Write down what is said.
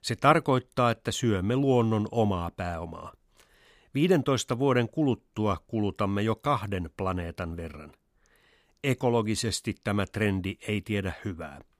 Se tarkoittaa, että syömme luonnon omaa pääomaa. 15 vuoden kuluttua kulutamme jo kahden planeetan verran. Ekologisesti tämä trendi ei tiedä hyvää.